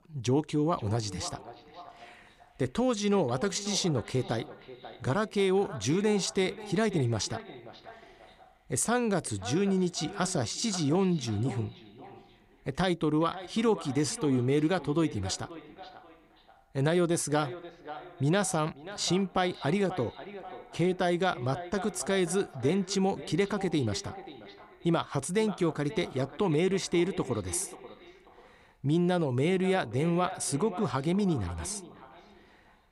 状況は同じでしたで当時の私自身の携帯ガラケーを充電して開いてみました3月12日朝7時42分タイトルは「ひろきです」というメールが届いていました内容ですが、皆さん、心配ありがとう。携帯が全く使えず、電池も切れかけていました。今、発電機を借りて、やっとメールしているところです。みんなのメールや電話、すごく励みになります